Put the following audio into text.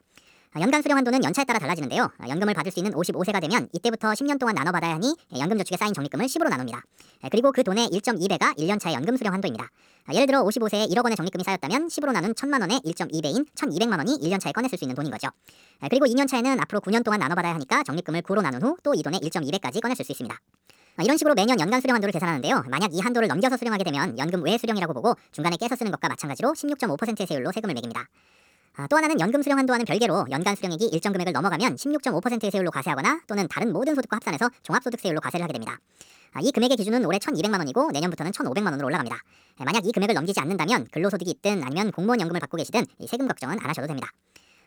연간 수령한도는 연차에 따라 달라지는데요 연금을 받을 수 있는 55세가 되면 이때부터 10년 동안 나눠받아야 하니 연금저축에 쌓인 적립금을 10으로 나눕니다 그리고 그 돈의 1.2배가 1년차의 연금수령한도입니다 예를 들어 55세에 1억 원의 적립금이 쌓였다면 10으로 나눈 1천만 원의 1.2배인 1,200만 원이 1년차에 꺼내 쓸수 있는 돈인 거죠 그리고 2년차에는 앞으로 9년 동안 나눠 받아야 하니까 적립금을 9로 나눈 후또이 돈의 1.2배까지 꺼냈을 수 있습니다. 이런 식으로 매년 연간 수령 한도를 계산하는데요. 만약 이 한도를 넘겨서 수령하게 되면 연금 외 수령이라고 보고 중간에 깨서 쓰는 것과 마찬가지로 16.5%의 세율로 세금을 매깁니다. 아, 또 하나는 연금 수령 한도와는 별개로 연간 수령액이 일정 금액을 넘어가면 16.5%의 세율로 과세하거나 또는 다른 모든 소득과 합산해서 종합소득세율로 과세를 하게 됩니다. 아, 이 금액의 기준은 올해 1200만원이고 내년부터는 1500만원으로 올라갑니다. 에, 만약 이 금액을 넘기지 않는다면 근로소득이 있든 아니면 공무원연금을 받고 계시든 이 세금 걱정은 안 하셔도 됩니다.